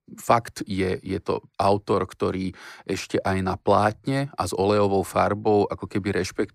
fakt je, je to autor, ktorý ešte aj na plátne a s olejovou farbou ako keby